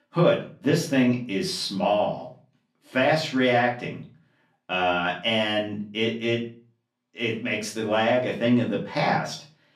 hood. This thing is small, fast reacting, uh, and it it it makes the lag a thing of the past.